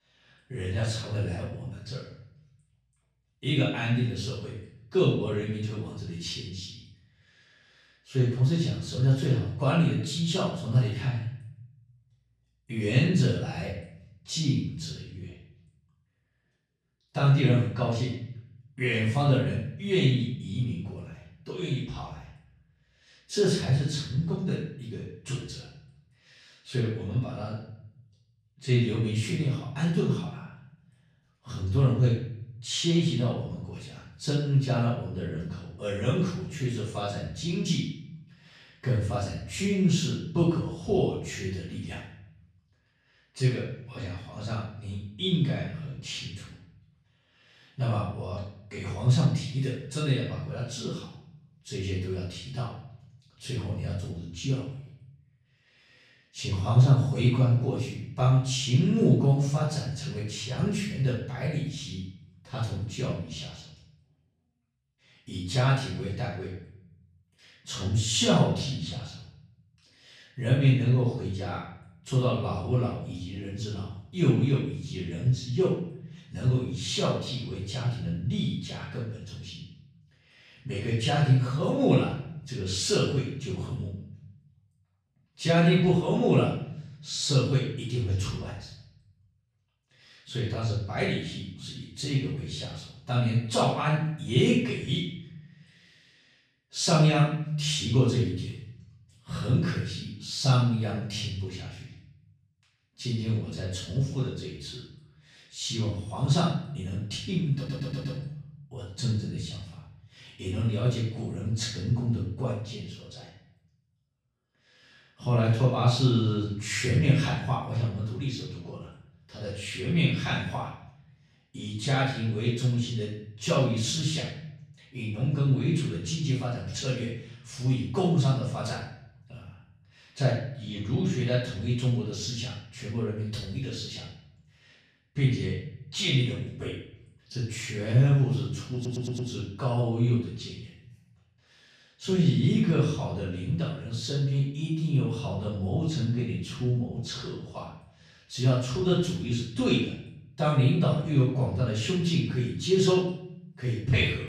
，人家才会来我们这儿。一个安定的社会，各国人民就会往这里迁徙。所以，孔子讲什么叫最好管理的绩效？从哪里看？远者来，近者悦。当地人很高兴，远方的人愿意移民过来，都愿意跑来，这才是成功的一个准则。所以我们把他这些流民训练好、安顿好了，很多人会迁徙到我们国家，增加了我们的人口，而人口却是发展经济。跟发展军事不可或缺的力量，这个我想皇上您应该很清楚。那么我给皇上提的，真的要把国家治好，这些都要提到。最后你要重视教育，请皇上回关过去，帮秦穆公发展成为强权的百里奚，他从教育下手，以家庭为单位。从孝悌下手，人民能够回家，做到老吾老以及人之老，幼吾幼以及人之幼，能够以孝悌为家庭的立家根本中心。每个家庭和睦了，这个社会就和睦；家庭不和睦了，社会一定会出乱子。所以当时百里奚是以这个为下手，当年赵安也给。商鞅提过这一点，很可惜，商鞅听不下去。今天我再重复的这一次，希望皇上你能听懂我真正的想法，也能了解古人成功的关键所在。后来，拓跋氏全面汉化，我想我们读历史书读过了，他的全面汉化，以家庭为中心的教育思想。以农耕为主的经济发展策略，辅以工商的发展，啊，在以儒学来统一中国的思想，全国人民统一的思想，并且建立了武备，这全部是出自高佑的谏言。所以，一个好的领导人身边一定有好的谋臣给你出谋策划，只要出的主意是对的，当领导又有广大的胸襟可以接收，可以配合。